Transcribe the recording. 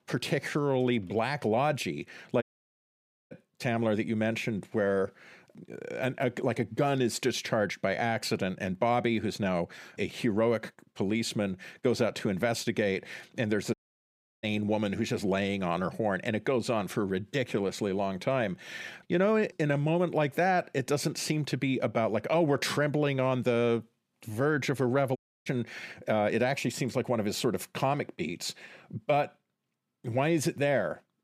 particularly black lodgy, like bit, Tamler, that you mentioned where. And a, like a gun is discharged by accident, and Bobby, who's now a heroic policeman, goes out to investigate, and there's this insane woman who's just laying on her horn, and it goes on for a ridiculously long time. You know, in a moment like that, it doesn't seem to be about like, oh, we're trembling on the verge of a revelation. Uh, it actually seems like one of his sort of comic beats. But why is it there?